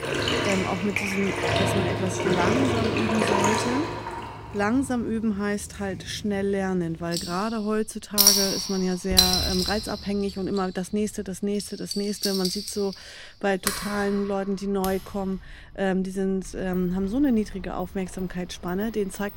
ähm, auch mit diesem, dass man etwas langsam üben sollte. Langsam üben heißt halt schnell lernen, weil gerade heutzutage ist man ja sehr ähm, reizabhängig und immer das nächste, das nächste, das nächste. Man sieht so bei totalen Leuten, die neu kommen, ähm, die sind ähm, haben so eine niedrige Aufmerksamkeitsspanne. Den